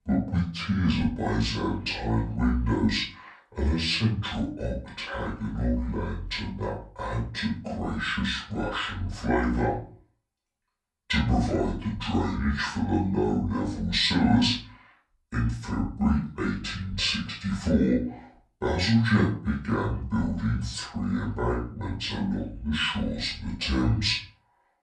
but with tiers of Byzantine windows and a central octagonal lantern that adds a gracious Russian flavour. To provide the drainage for the low level sewers, in February 1864, Bazalgette began building three embankments along the shores of the Thames.